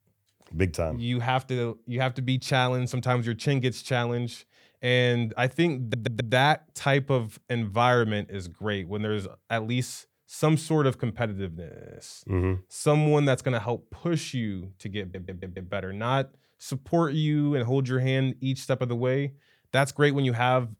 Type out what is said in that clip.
big time you have to you have to be challenged sometimes your chin gets challenged and I think that type of environment is great when there's at least some sort of competitiveness mm-hmm. someone that's going to help push you to get better not support you and hold your hand each step of the way that's great when you have